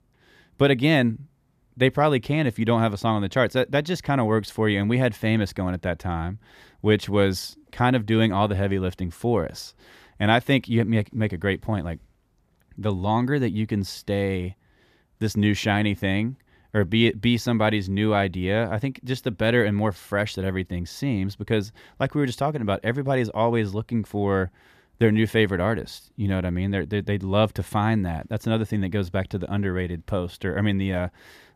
but again, they probably can if you don't have a song on the charts that that just kind of works for you, and we had famous going at that time, which was kind of doing all the heavy lifting for us. And I think you make a great point like the longer that you can stay this new shiny thing or be it be somebody's new idea, I think just the better and more fresh that everything seems because like we were just talking about everybody's always looking for their new favorite artist. You know what I mean? They they they'd love to find that. That's another thing that goes back to the underrated poster. I mean the uh